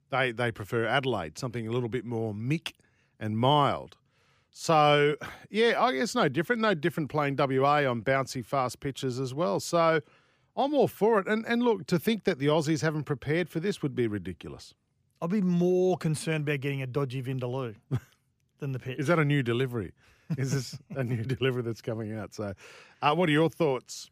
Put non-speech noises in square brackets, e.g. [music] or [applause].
they they prefer Adelaide, something a little bit more mick and mild. So yeah, I guess no different. No different playing WA on bouncy fast pitches as well. So I'm all for it. And and look, to think that the Aussies haven't prepared for this would be ridiculous. i would be more concerned about getting a dodgy vindaloo [laughs] than the pitch. Is that a new delivery? Is this [laughs] a new delivery that's coming out? So, uh, what are your thoughts